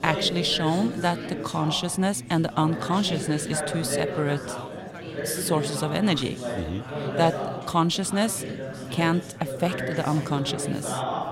actually shown that the consciousness and the unconsciousness is two separate sources of energy. Mm-hmm. That consciousness can't affect the unconsciousness